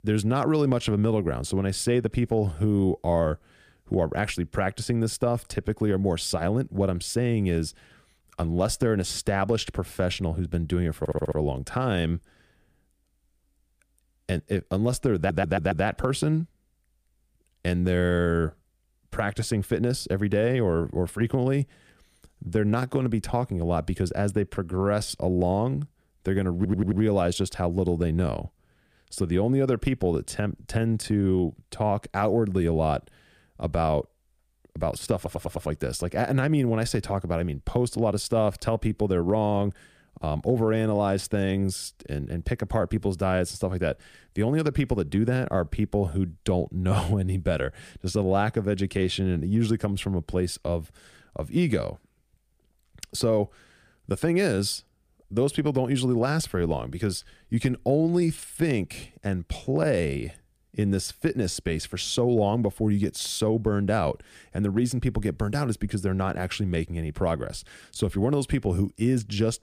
there's not really much of a middle ground. So, when I say the people who are who are actually practicing this stuff typically are more silent. What I'm saying is, unless they're an established professional who's been doing it for a long time, and if, unless they're that person and they're practicing fitness every day or or frequently, they're not going to be talking a lot because as they progress along, they're going to realize just how little they know. So the only other people that t- tend to talk outwardly a lot about about stuff like this like and I mean when I say talk about I mean post a lot of stuff tell people they're wrong um overanalyze things and and pick apart people's diets and stuff like that the only other people that do that are people who don't know any better just a lack of education and it usually comes from a place of of ego so the thing is those people don't usually last very long because you can only think and play in this fitness space for so long before you get so burned out. And the reason people get burned out is because they're not actually making any progress. So if you're one of those people who is just